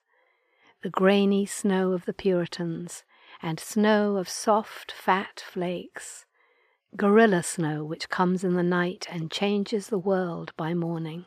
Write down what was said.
The grainy snow of the Puritans, and snow of soft, fat flakes. Gorilla snow, which comes in the night and changes the world by morning.